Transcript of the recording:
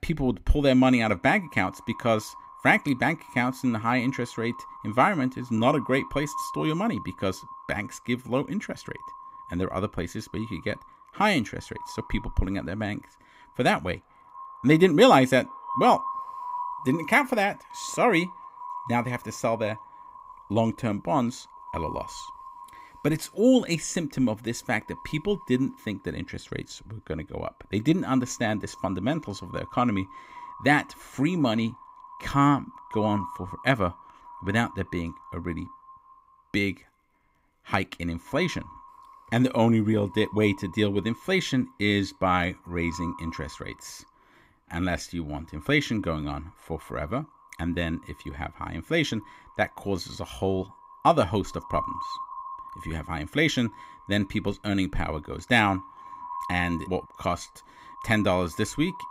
people would pull their money out of bank accounts because frankly bank accounts in the high interest rate environment is not a great place to store your money because banks give low interest rate and there are other places where you could get high interest rates so people pulling out their banks for that way and they didn't realize that well didn't account for that sorry now they have to sell their long term bonds at a loss but it's all a symptom of this fact that people didn't think that interest rates were going to go up. they didn't understand this fundamentals of the economy, that free money can't go on for forever without there being a really big hike in inflation. and the only real way to deal with inflation is by raising interest rates. unless you want inflation going on for forever. and then, if you have high inflation, that causes a whole other host of problems. If you have high inflation, then people's earning power goes down. And what cost ten dollars this week